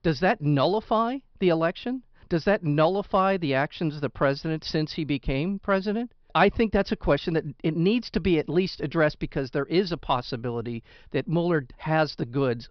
does that nullify the election? Does that nullify the actions of the president since he became president? I think that's a question that it needs to be at least addressed because there is a possibility that Mueller has the goods